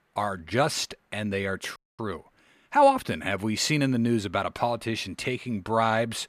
are just and they are true. How often have we seen in the news about a politician taking bribes?